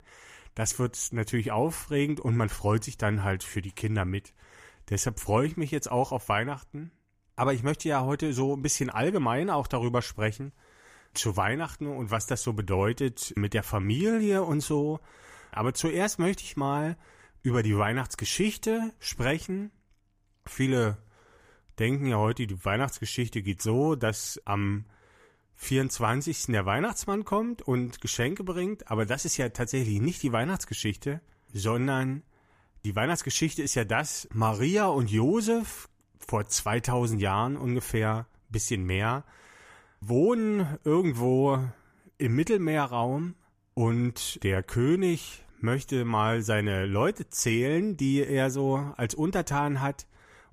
Das wird natürlich aufregend und man freut sich dann halt für die Kinder mit. Deshalb freue ich mich jetzt auch auf Weihnachten. Aber ich möchte ja heute so ein bisschen allgemein auch darüber sprechen, zu Weihnachten und was das so bedeutet mit der Familie und so. Aber zuerst möchte ich mal über die Weihnachtsgeschichte sprechen. Viele denken ja heute, die Weihnachtsgeschichte geht so, dass am 24. der Weihnachtsmann kommt und Geschenke bringt. Aber das ist ja tatsächlich nicht die Weihnachtsgeschichte, sondern die Weihnachtsgeschichte ist ja das, Maria und Josef vor 2000 Jahren ungefähr, ein bisschen mehr, wohnen irgendwo im Mittelmeerraum und der König möchte mal seine Leute zählen, die er so als Untertan hat,